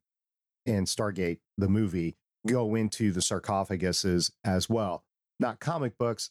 and Stargate, the movie, go into the sarcophaguses as well. Not comic books,